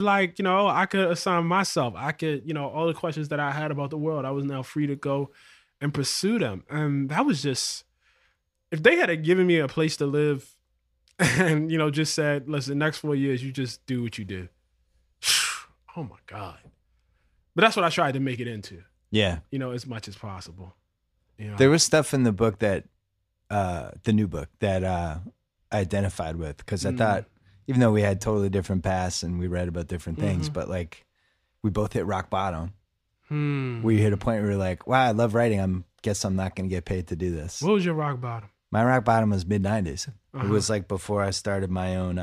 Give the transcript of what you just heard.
like you know I could assign myself. I could you know all the questions that I had about the world. I was now free to go and pursue them, and that was just if they had given me a place to live. And you know, just said, listen, the next four years, you just do what you do. oh my god! But that's what I tried to make it into. Yeah, you know, as much as possible. You know? There was stuff in the book that, uh, the new book that uh, I identified with because I mm-hmm. thought, even though we had totally different paths and we read about different things, mm-hmm. but like we both hit rock bottom. Mm-hmm. We hit a point where we we're like, wow, I love writing. I guess I'm not going to get paid to do this. What was your rock bottom? My rock bottom was mid-90s. Uh-huh. It was like before I started my own uh,